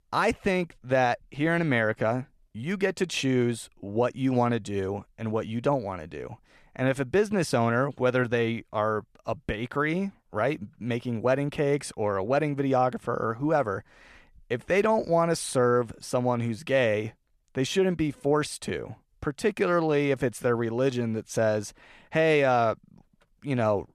I think that here in America, you get to choose what you want to do and what you don't want to do. And if a business owner, whether they are a bakery, right, making wedding cakes or a wedding videographer or whoever, if they don't want to serve someone who's gay, they shouldn't be forced to, particularly if it's their religion that says, hey, uh, you know,